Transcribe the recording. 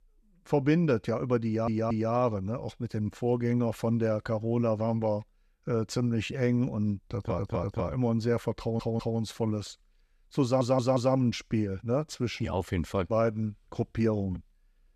verbindet ja über die Jahre. Ne? Auch mit dem Vorgänger von der Carola waren wir äh, ziemlich eng und das war ja. immer ein sehr vertrauensvolles Zusammenspiel ne, zwischen ja, auf jeden Fall. beiden Gruppierungen.